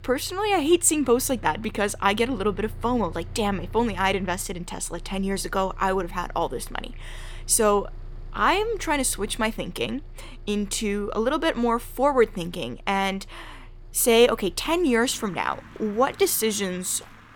personally, I hate seeing posts like that because I get a little bit of FOMO. Like, damn, if only I had invested in Tesla 10 years ago, I would have had all this money. So I'm trying to switch my thinking into a little bit more forward thinking and say, okay, 10 years from now, what decisions